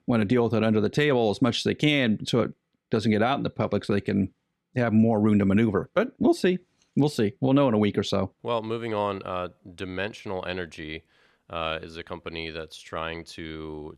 want to deal with it under the table as much as they can so it doesn't get out in the public so they can have more room to maneuver but we'll see we'll see we'll know in a week or so well moving on uh, dimensional energy uh, is a company that's trying to